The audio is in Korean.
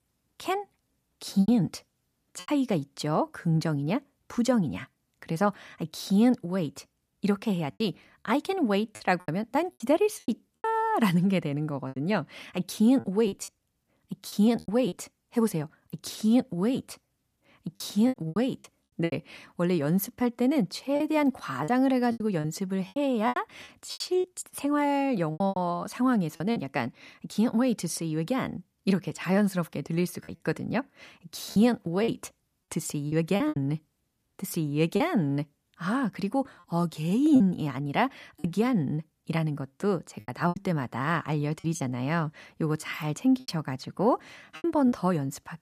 can can't. 차이가 있죠. 긍정이냐 부정이냐. 그래서 i can't wait. 이렇게 해야지 i can wait라고 하면 난 기다릴 수 있다라는 게 되는 거거든요. i can't wait. I can't wait. 해보세요. I can't wait. I can't wait. 네, 원래 연습할 때는 최대한 과장을 해가지고 연습을 해야 실생활 영어 상황에서는 약간 I can't wait to see you again 이렇게 자연스럽게 들릴 수가 있거든요. I can't wait to see you again. to see you again. 아 그리고 again이 아니라 again. 이라는 것도 제가 나올 때마다 알려드리잖아요. 요거 잘 챙기셔가지고 한번더